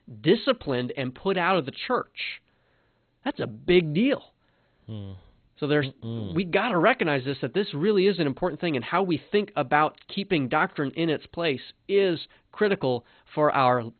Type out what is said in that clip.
disciplined and put out of the church that's a big deal mm. so there's mm. we got to recognize this that this really is an important thing and how we think about keeping doctrine in its place is critical for our